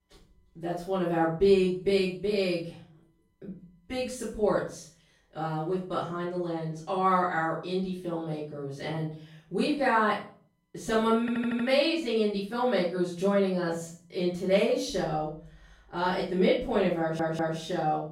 that's one of our big big big big supports uh, with behind the lens are our indie filmmakers and we've got some amazing indie filmmakers joining us in today's show uh, at the midpoint of our show